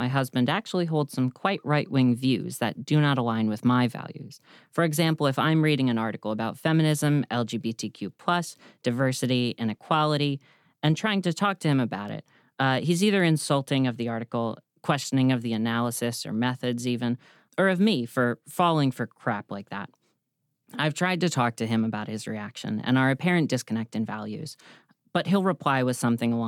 husband actually holds some quite right-wing views that do not align with my values. For example, if I'm reading an article about feminism, LGBTQ+, diversity, inequality, and trying to talk to him about it, uh, he's either insulting of the article, questioning of the analysis or methods even, or of me for falling for crap like that. I've tried to talk to him about his reaction and our apparent disconnect in values but he'll reply with something